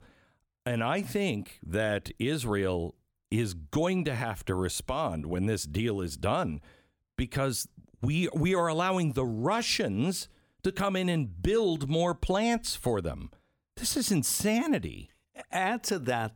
And I think that Israel is going to have to respond when this deal is done because we, we are allowing the Russians to come in and build more plants for them. This is insanity. Add to that